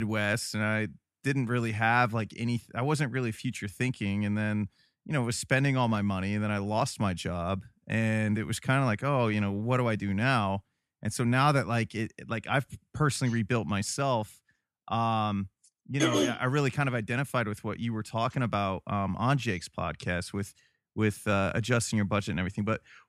and I didn't really have like any I wasn't really future thinking and then, you know, I was spending all my money and then I lost my job and it was kind of like, oh, you know, what do I do now? And so now that like it like I've personally rebuilt myself, um, you know, I really kind of identified with what you were talking about um on Jake's podcast with with uh, adjusting your budget and everything but